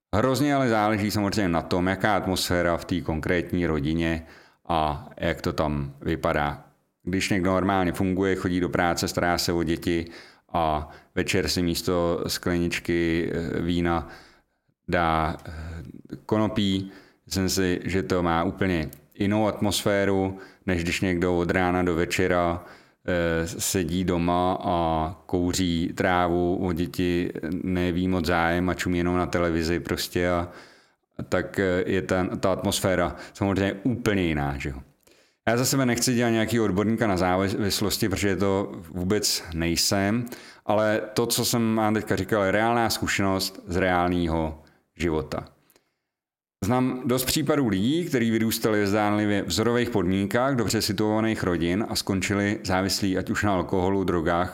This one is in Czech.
Hrozně ale záleží samozřejmě na tom, jaká atmosféra v té konkrétní rodině a jak to tam vypadá. Když někdo normálně funguje, chodí do práce, stará se o děti a večer si místo skleničky vína dá konopí, myslím si, že to má úplně jinou atmosféru, než když někdo od rána do večera sedí doma a kouří trávu o děti, neví moc zájem a čumí jenom na televizi prostě tak je ta, ta, atmosféra samozřejmě úplně jiná. Že Já za sebe nechci dělat nějaký odborníka na závislosti, protože to vůbec nejsem, ale to, co jsem vám teďka říkal, je reálná zkušenost z reálního života. Znám dost případů lidí, kteří vyrůstali zdánlivě v vzorových podmínkách, dobře situovaných rodin a skončili závislí ať už na alkoholu,